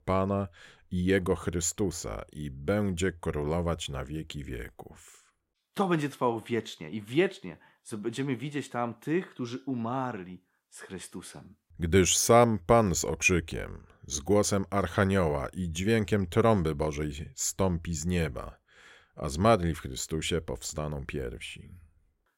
pana i jego Chrystusa, i będzie królować na wieki wieków. To będzie trwało wiecznie i wiecznie że będziemy widzieć tam tych, którzy umarli z Chrystusem. Gdyż sam Pan z okrzykiem, z głosem Archanioła i dźwiękiem trąby Bożej stąpi z nieba, a zmarli w Chrystusie powstaną pierwsi.